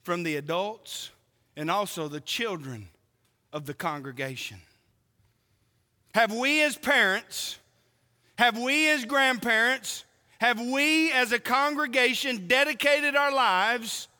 from the adults and also the children of the congregation. Have we as parents, have we as grandparents, have we as a congregation dedicated our lives